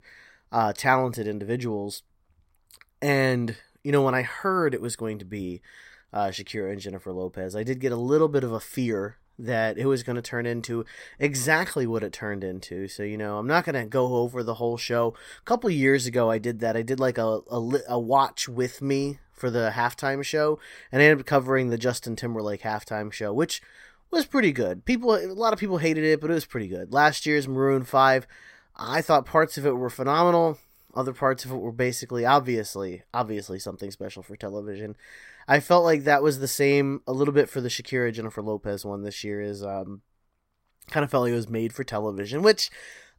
uh, talented individuals. And you know when I heard it was going to be. Uh, Shakira and Jennifer Lopez. I did get a little bit of a fear that it was going to turn into exactly what it turned into. So you know, I'm not going to go over the whole show. A couple of years ago, I did that. I did like a, a a watch with me for the halftime show, and I ended up covering the Justin Timberlake halftime show, which was pretty good. People, a lot of people hated it, but it was pretty good. Last year's Maroon Five, I thought parts of it were phenomenal. Other parts of it were basically obviously, obviously something special for television. I felt like that was the same a little bit for the Shakira Jennifer Lopez one this year, is um, kind of felt like it was made for television, which,